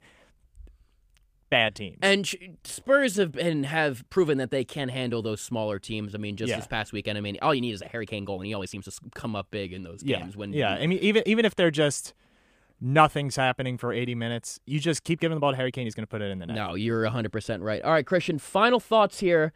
Bad teams and Spurs have been have proven that they can handle those smaller teams. I mean, just yeah. this past weekend. I mean, all you need is a Harry Kane goal, and he always seems to come up big in those yeah. games. When yeah, yeah. I mean, even even if they're just nothing's happening for eighty minutes, you just keep giving the ball to Harry Kane. He's going to put it in the net. No, you're one hundred percent right. All right, Christian. Final thoughts here: